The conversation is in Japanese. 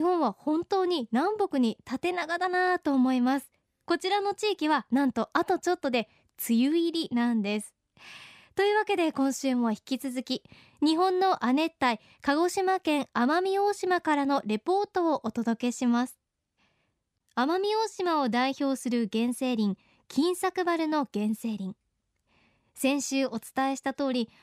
本は本当に南北に縦長だなと思いますこちらの地域はなんとあとちょっとで梅雨入りなんです。というわけで、今週も引き続き日本の亜熱帯、鹿児島県奄美大島からのレポートをお届けします。奄美大島を代表する原生林金作原の原生林。先週お伝えした通り